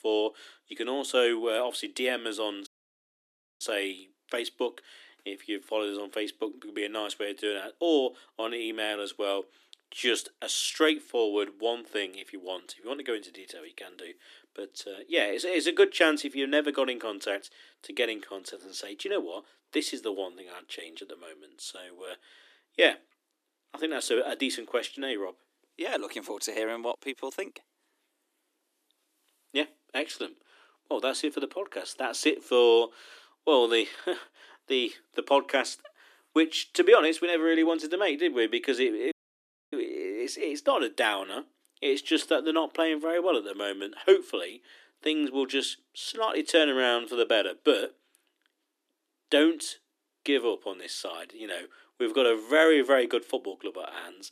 you can also uh, obviously DM us on say Facebook. If you follow us on Facebook, it could be a nice way of doing that. Or on email as well. Just a straightforward one thing if you want. If you want to go into detail, you can do. But, uh, yeah, it's, it's a good chance if you've never got in contact to get in contact and say, do you know what? This is the one thing I'd change at the moment. So, uh, yeah, I think that's a, a decent questionnaire, eh, Rob? Yeah, looking forward to hearing what people think. Yeah, excellent. Well, that's it for the podcast. That's it for, well, the... the the podcast, which to be honest we never really wanted to make, did we? Because it, it it's it's not a downer. It's just that they're not playing very well at the moment. Hopefully, things will just slightly turn around for the better. But don't give up on this side. You know we've got a very very good football club at hands,